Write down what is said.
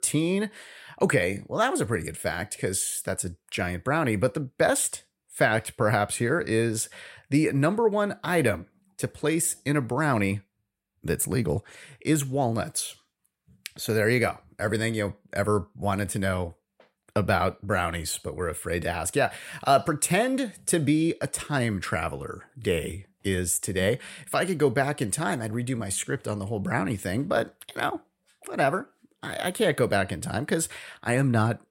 Okay, well, that was a pretty good fact because that's a giant brownie. But the best fact, perhaps, here is the number one item. To place in a brownie, that's legal, is walnuts. So there you go. Everything you ever wanted to know about brownies, but were afraid to ask. Yeah, uh, pretend to be a time traveler. Day is today. If I could go back in time, I'd redo my script on the whole brownie thing. But you know, whatever. I, I can't go back in time because I am not